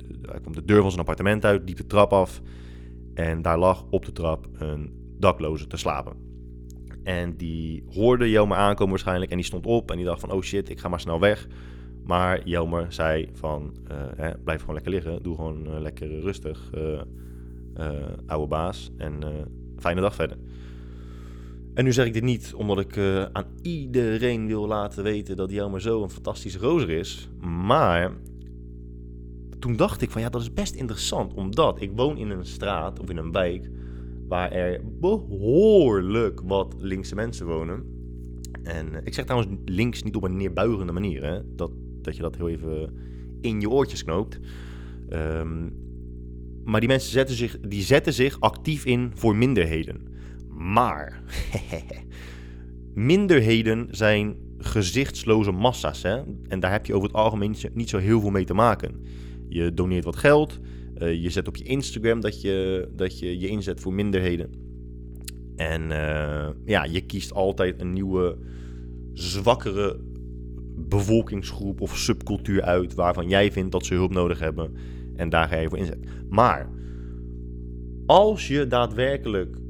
uh, de, hij kwam de deur van zijn appartement uit, diep de trap af en daar lag op de trap een dakloze te slapen. En die hoorde Jomer aankomen waarschijnlijk en die stond op en die dacht van oh shit ik ga maar snel weg. Maar Jomer zei van uh, hè, blijf gewoon lekker liggen, doe gewoon uh, lekker rustig, uh, uh, oude baas. En uh, fijne dag verder. En nu zeg ik dit niet omdat ik uh, aan iedereen wil laten weten dat hij maar zo een fantastische rozer is. Maar toen dacht ik, van ja, dat is best interessant, omdat ik woon in een straat of in een wijk, waar er behoorlijk wat linkse mensen wonen. En Ik zeg trouwens links niet op een neerbuigende manier hè? Dat, dat je dat heel even in je oortjes knoopt. Um, maar die mensen zetten zich, die zetten zich actief in voor minderheden. Maar. minderheden zijn. gezichtsloze massa's. Hè? En daar heb je over het algemeen niet zo heel veel mee te maken. Je doneert wat geld. Uh, je zet op je Instagram. dat je dat je, je inzet voor minderheden. En. Uh, ja, je kiest altijd. een nieuwe. zwakkere. bevolkingsgroep. of subcultuur uit. waarvan jij vindt dat ze hulp nodig hebben. En daar ga je voor inzetten. Maar. als je daadwerkelijk